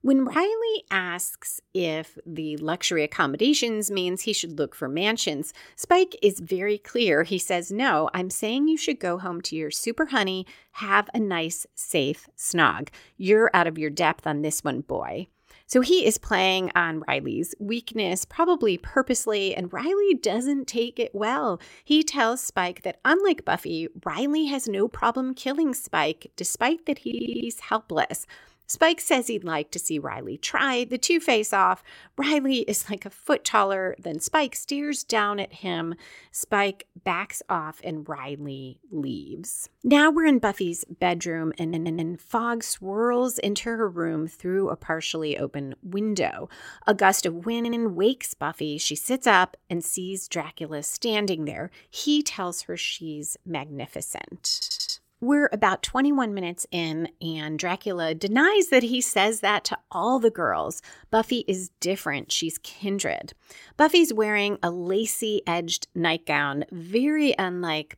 When Riley asks if the luxury accommodations means he should look for mansions, Spike is very clear. He says, No, I'm saying you should go home to your super honey, have a nice, safe, snog. You're out of your depth on this one, boy. So he is playing on Riley's weakness, probably purposely, and Riley doesn't take it well. He tells Spike that unlike Buffy, Riley has no problem killing Spike, despite that he's helpless. Spike says he'd like to see Riley try the two face off. Riley is like a foot taller than Spike. Steers down at him. Spike backs off and Riley leaves. Now we're in Buffy's bedroom and fog swirls into her room through a partially open window. A gust of wind wakes Buffy. She sits up and sees Dracula standing there. He tells her she's magnificent. We're about 21 minutes in, and Dracula denies that he says that to all the girls. Buffy is different. She's kindred. Buffy's wearing a lacy edged nightgown, very unlike